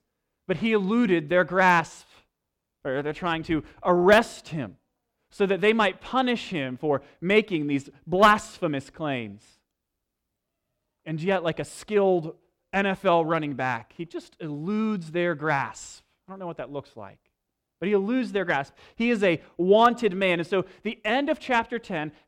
but he eluded their grasp. Or they're trying to arrest him so that they might punish him for making these blasphemous claims. And yet, like a skilled NFL running back, he just eludes their grasp. I don't know what that looks like, but he'll lose their grasp. He is a wanted man. And so the end of chapter 10